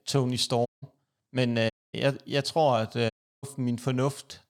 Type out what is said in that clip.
øh, Tony Storm, men øh, jeg, jeg tror, at fornuften, min fornuft